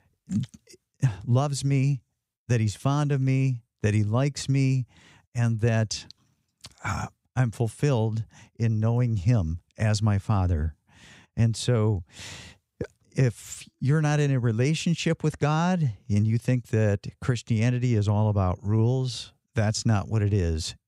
loves me, that he's fond of me, that he likes me, and that. Uh, I'm fulfilled in knowing him as my father. And so, if you're not in a relationship with God and you think that Christianity is all about rules, that's not what it is.